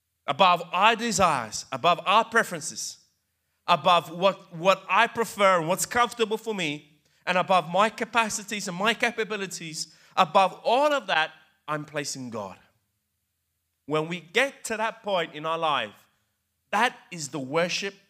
above our desires above our preferences above what, what i prefer what's comfortable for me and above my capacities and my capabilities above all of that i'm placing god when we get to that point in our life that is the worship